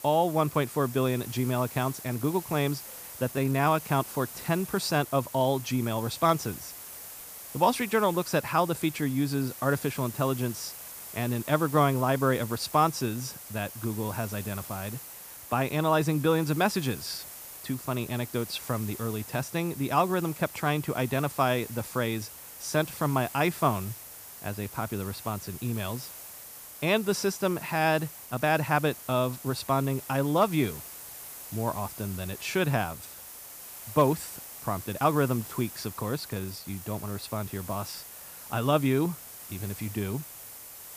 all 1.4 billion Gmail accounts, and Google claims that they now account for 10% of all Gmail responses. The Wall Street Journal looks at how the feature uses artificial intelligence and an ever growing library of responses that Google has identified by analyzing billions of messages two funny anecdotes from the early testing the algorithm kept trying to identify the phrase sent from my iphone as a popular response in emails and the system had a bad habit of responding i love you more often than it should have both prompted algorithm tweaks of course cuz you don't want to respond to your boss i love you even if you do